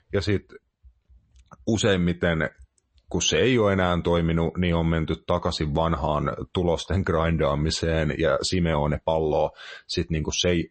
ja sitten useimmiten kun se ei ole enää toiminut, niin on menty takaisin vanhaan tulosten grindaamiseen ja simeone se niinku